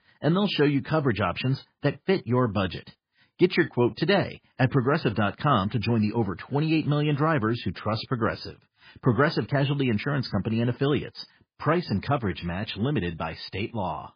and they'll show you coverage options that fit your budget. Get your quote today at progressive.com to join the over 28 million drivers who trust Progressive. Progressive Casualty Insurance Company and Affiliates. Price and coverage match limited by state law.